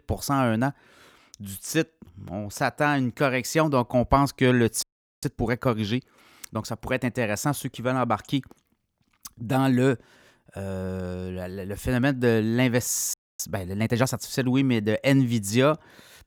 à un an du titre on s'attend à une correction donc on pense que le titre pourrait corriger donc ça pourrait être intéressant ceux qui veulent embarquer dans le euh, le, le phénomène de Bien, l'intelligence artificielle oui mais de Nvidia